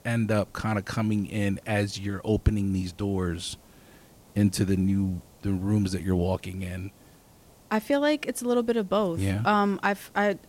end up kind of coming in as you're opening these doors into the new the rooms that you're walking in? I feel like it's a little bit of both yeah um,